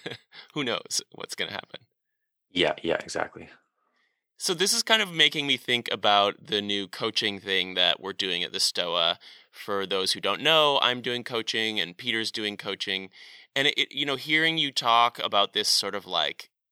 who knows what's going to happen. Yeah. Yeah. Exactly. So this is kind of making me think about the new coaching thing that we're doing at the Stoa. For those who don't know, I'm doing coaching and Peter's doing coaching. And it, it you know, hearing you talk about this sort of like,